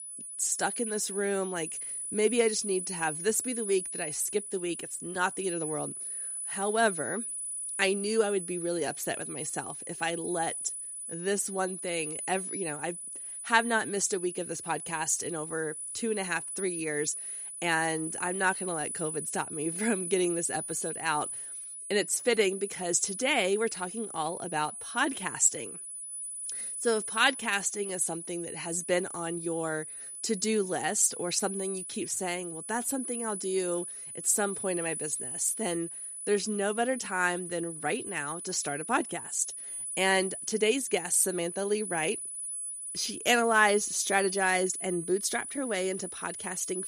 stuck in this room like maybe i just need to have this be the week that i skip the week it's not the end of the world however i knew i would be really upset with myself if i let this one thing ever you know i have not missed a week of this podcast in over two and a half three years and i'm not going to let covid stop me from getting this episode out and it's fitting because today we're talking all about podcasting so, if podcasting is something that has been on your to do list or something you keep saying, well, that's something I'll do at some point in my business, then there's no better time than right now to start a podcast. And today's guest, Samantha Lee Wright, she analyzed, strategized, and bootstrapped her way into podcasting